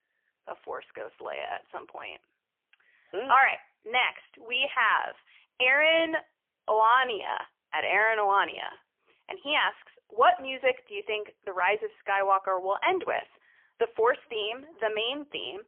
a force ghost Leia at some point. Hmm. All right, next we have Aaron O'ania at Aaron O'ania and he asks, what music do you think The Rise of Skywalker will end with? The force theme, the main theme,